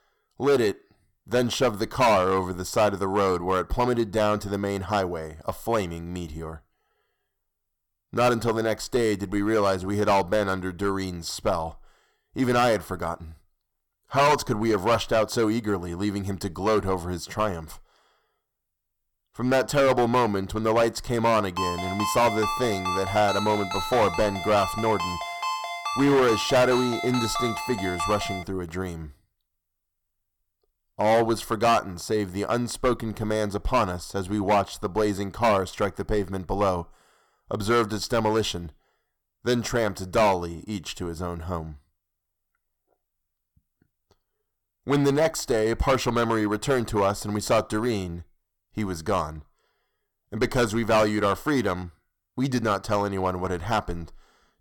lit it, then shoved the car over the side of the road where it plummeted down to the main highway, a flaming meteor. Not until the next day did we realize we had all been under Doreen's spell. Even I had forgotten. How else could we have rushed out so eagerly, leaving him to gloat over his triumph? From that terrible moment when the lights came on again and we saw the thing that had a moment before been Graf Norden, we were as shadowy, indistinct figures rushing through a dream. All was forgotten save the unspoken commands upon us as we watched the blazing car strike the pavement below, observed its demolition, then tramped dully each to his own home. When the next day a partial memory returned to us, and we sought Doreen, he was gone and because we valued our freedom, we did not tell anyone what had happened,